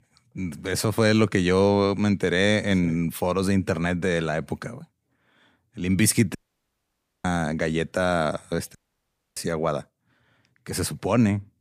Eso fue lo que yo me enteré en foros de internet de la época, güey. Limbiskit una galleta este, así aguada, que se supone